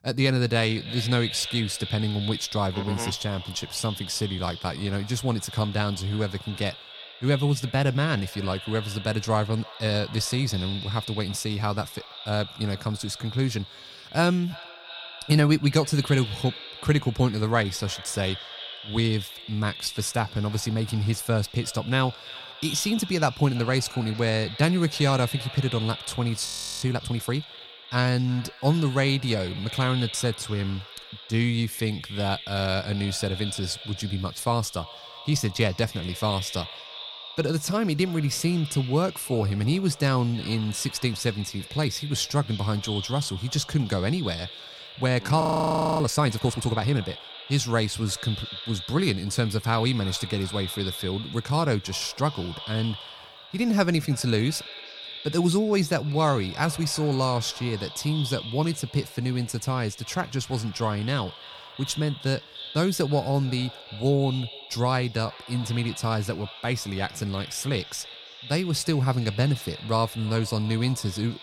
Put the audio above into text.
at the end of the day, there's no excuse depending on which driver mm-hmm. wins this championship. Something silly like that, you know. You just want it to come down to whoever can get. Whoever was the better man, if you like, whoever's the better driver on uh, this season, and we'll have to wait and see how that fit, uh, you know comes to its conclusion. Um, you know, we, we got to the critical critical point of the race, I should say, with Max Verstappen obviously making his first pit stop. Now it seemed to be at that point in the race, Courtney, where Daniel Ricciardo, I think he pitted on lap twenty two, lap twenty three, and on the radio, McLaren had said to him, "Do you think that uh, a new set of inters would you be much faster?" He said, "Yeah, definitely faster." but at the time it didn't really seem to work for him and he was down in 16th 17th place he was struggling behind george russell he just couldn't go anywhere where carlos Sainz, of course we'll talk about him in a bit his race was, comp- was brilliant in terms of how he managed to get his way through the field ricardo just struggled and he didn't have anything to lose but there was always that worry as we saw last year that teams that wanted to pit for new inter tires the track just wasn't drying out which meant that those that were on the worn Dried up intermediate tires that were basically acting like slicks. They were still having a benefit, rather than those on new inters.